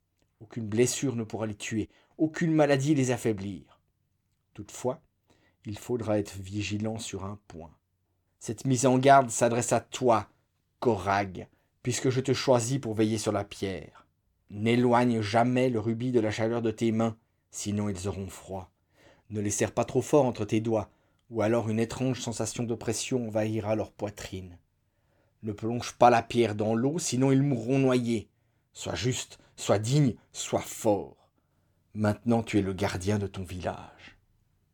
Aucune blessure ne pourra les tuer, aucune maladie les affaiblir. Toutefois, il faudra être vigilant sur un point. Cette mise en garde s'adresse à toi, Korag, puisque je te choisis pour veiller sur la pierre. N'éloigne jamais le rubis de la chaleur de tes mains, sinon ils auront froid. Ne les serre pas trop fort entre tes doigts, ou alors une étrange sensation d'oppression envahira leur poitrine. Ne plonge pas la pierre dans l'eau, sinon ils mourront noyés. Sois juste, sois digne, sois fort. Maintenant tu es le gardien de ton village.